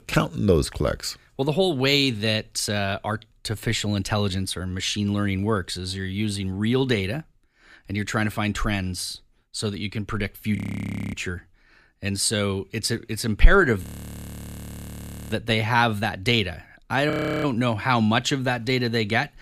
counting those clicks. Well, the whole way that uh, artificial intelligence or machine learning works is you're using real data, and you're trying to find trends so that you can predict future. And so it's a, it's imperative that they have that data. I don't know how much of that data they get,